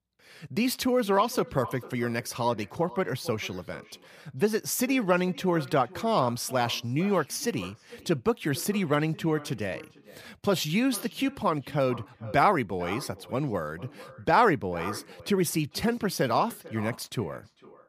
these tours are also perfect for your next holiday corporate or social event visit cityrunningtours.com slash new york city to book your city running tour today plus use the coupon code bowery boys that's one word bowery boys to receive 10% off your next tour